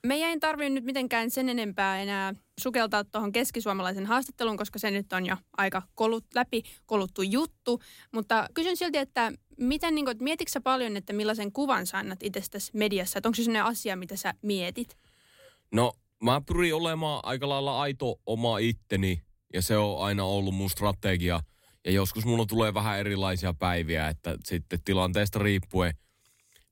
Me ei nyt mitenkään sen enempää enää sukeltaa tuohon keskisuomalaisen haastatteluun, koska se nyt on jo aika kolut läpi koluttu juttu. Mutta kysyn silti, että Miten, niin kun, mietitkö sä paljon, että millaisen kuvan sannat itsestäsi mediassa? Että onko se sellainen asia, mitä sä mietit? No, mä pyrin olemaan aika lailla aito oma itteni, ja se on aina ollut mun strategia. Ja joskus minulla tulee vähän erilaisia päiviä, että sitten tilanteesta riippuen